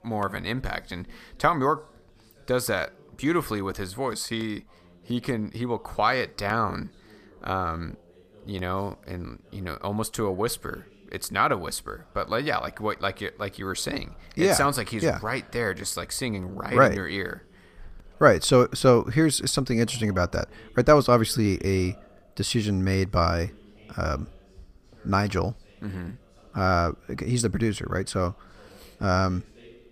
more of an impact and Tom York does that beautifully with his voice he he can he will quiet down um, you know and you know almost to a whisper it's not a whisper but like yeah like what like you, like you were saying it yeah. sounds like he's yeah. right there just like singing right, right in your ear right so so here's something interesting about that right that was obviously a decision made by um, nigel mm-hmm. uh, he's the producer right so um,